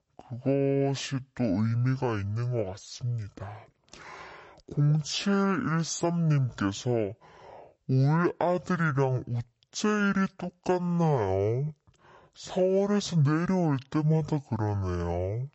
그것이 또 의미가 있는 것 같습니다. 0713님께서 울 아들이랑 우째일이 똑같나요? 서울에서 내려올 때마다 그러네요.